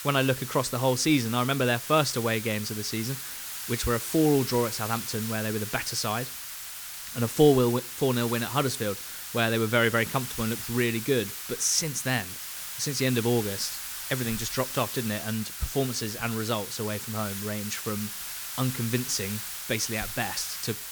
when I look across the whole season, I remember their first away games of the season, which were a four all draw at Southampton, where they were the better side and a four-wheel 4-0 win, win at Huddersfield where they were very very comfortable and looked really good but since then since the end of August everything just dropped off didn't it and performances and results away from home range from unconvincing basically at best to